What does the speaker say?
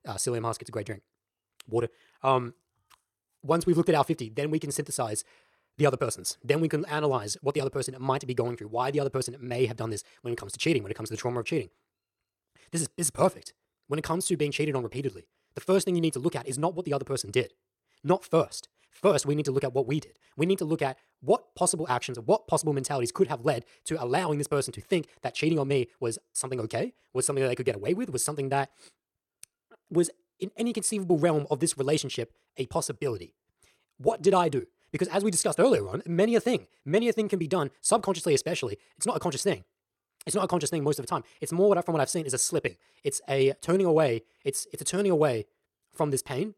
uh, psyllium husk, It's a great drink. Water. Um, once we've looked at our 50, then we can synthesize the other person's. Then we can analyze what the other person might be going through, why the other person may have done this when it comes to cheating, when it comes to the trauma of cheating. This is, this is perfect when it comes to being cheated on repeatedly. The first thing you need to look at is not what the other person did. Not first. First, we need to look at what we did. We need to look at what possible actions or what possible mentalities could have led to allowing this person to think that cheating on me was something okay, was something that they could get away with, was something that was in any conceivable realm of this relationship a possibility what did i do because as we discussed earlier on many a thing many a thing can be done subconsciously especially it's not a conscious thing it's not a conscious thing most of the time it's more what I, from what i've seen is a slipping it's a turning away it's it's a turning away from this pain